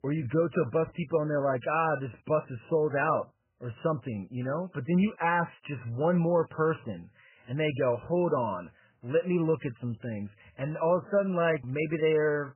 or you go to a bus depot and they're like, ah, this bus is sold out or something, you know, but then you ask just one more person and they go, hold on, let me look at some things. And all of a sudden, like maybe they're